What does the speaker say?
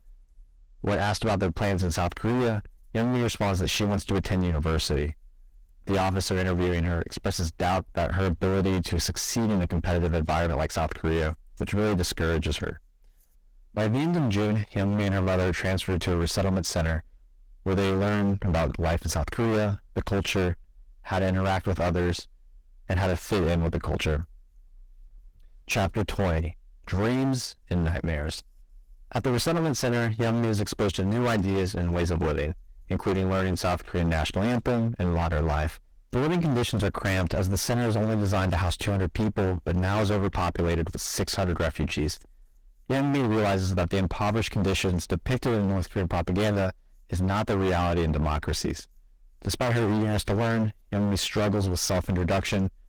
When asked about their plans in South Korea, Young responds that she wants to attend university. The officer interviewing her expresses doubt that her ability to succeed in a competitive environment like South Korea, which really discourages her. By the end of June, Young and her mother transferred to a resettlement center where they learn about life in South Korea, the culture, how to interact with others, and how to fit in with the culture. Chapter 20 Dreams and Nightmares. At the resettlement center, Young is exposed to new ideas and ways of living. Including learning South Korean national anthem and her Life, the living conditions are cramped as the center is only designed to house 200 people, but now is overpopulated with 600 refugees. Young Mi realizes that the impoverished conditions depicted in North Korean propaganda is not the reality in democracies. Despite her eagerness to learn, Young Mi struggles with self-introduction